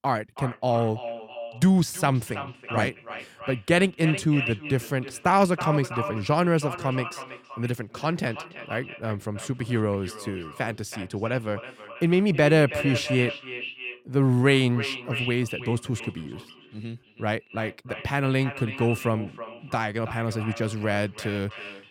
art can all do something, right? right? But getting into the different styles of comics, the different genres of comics, and the different content, right? Um, from superheroes to fantasy to whatever, it made me better appreciate the range of ways that those tools could be used, mm-hmm. right? Like that, paneling could go from diagonal panels, as we just read, to